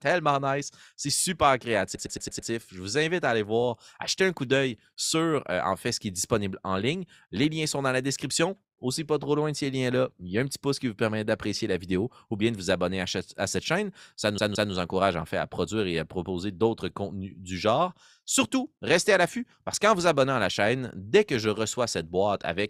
tellement nice. C'est super créatif. Je vous invite à aller voir, acheter un coup d'œil sur, euh, en fait, ce qui est disponible en ligne. Les liens sont dans la description. Aussi pas trop loin de ces liens-là, il y a un petit pouce qui vous permet d'apprécier la vidéo ou bien de vous abonner à cette chaîne. Ça nous encourage en fait à produire et à proposer d'autres contenus du genre. Surtout, restez à l'affût parce qu'en vous abonnant à la chaîne, dès que je reçois cette boîte